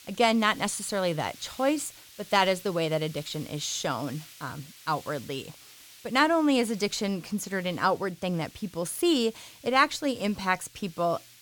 Again, not necessarily that choice, but that is the way that addiction is shown um, outwardly. But not only is addiction considered an outward thing that people see, it actually impacts people